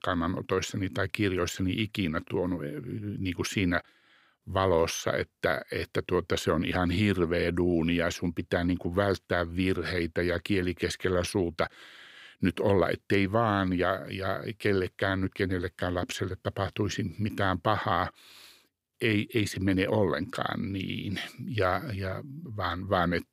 kannanotoissani tai kirjoissani ikinä tuonut niin siinä valossa, että, että tuota, se on ihan hirveä duuni ja sun pitää niin kuin välttää virheitä ja kielikeskellä suuta nyt olla, ettei vaan ja, ja kellekään, nyt kenellekään lapselle tapahtuisi mitään pahaa. Ei, ei, se mene ollenkaan niin, ja, ja vaan, vaan